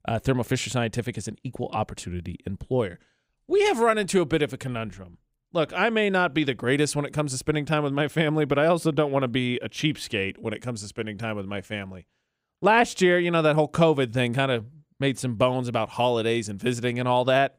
Uh, Thermo Fisher Scientific is an equal opportunity employer. We have run into a bit of a conundrum. Look, I may not be the greatest when it comes to spending time with my family, but I also don't want to be a cheapskate when it comes to spending time with my family. Last year, you know, that whole COVID thing kind of made some bones about holidays and visiting and all that.